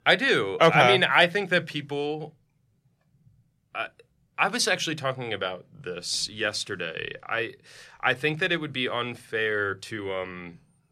I do. Okay, I mean, I think that people uh, I was actually talking about this yesterday. I, I think that it would be unfair to, um